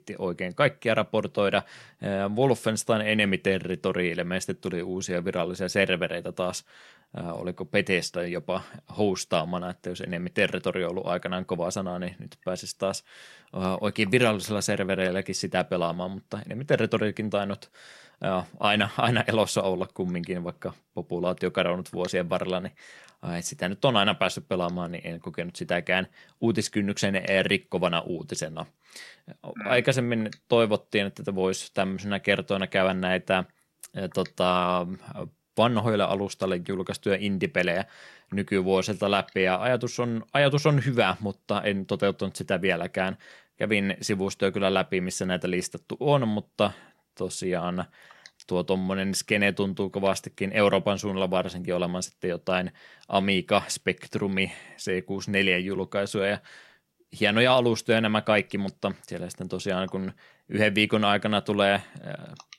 oikein kaikkia raportoida. Wolfenstein enemmän territori ilmeisesti tuli uusia virallisia servereitä taas. Oliko peteistä jopa hostaamana, että jos enemmän territori on ollut aikanaan kovaa sanaa, niin nyt pääsisi taas oikein virallisella servereilläkin sitä pelaamaan, mutta enemmän territoriikin tainnut aina, aina elossa olla kumminkin, vaikka populaatio kadonnut vuosien varrella, niin sitä nyt on aina päässyt pelaamaan, niin en kokenut sitäkään uutiskynnyksen rikkovana uutisena. Aikaisemmin toivottiin, että voisi tämmöisenä kertoina käydä näitä tota, vanhoille alustalle julkaistuja indipelejä nykyvuosilta läpi, ja ajatus on, ajatus on hyvä, mutta en toteuttanut sitä vieläkään. Kävin sivustoja kyllä läpi, missä näitä listattu on, mutta tosiaan tuo tuommoinen skene tuntuu kovastikin Euroopan suunnalla varsinkin olemaan sitten jotain Amiga spektrumi C64-julkaisuja ja hienoja alustoja nämä kaikki, mutta siellä sitten tosiaan kun yhden viikon aikana tulee